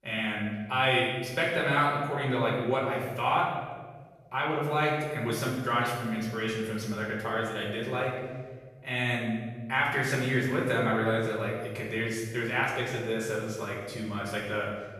and I specced them out according to like what I thought. I would have liked and with some drawings from inspiration from some other guitars that I did like. And after some years with them, I realized that like it could, there's, there's aspects of this that was like too much. Like the,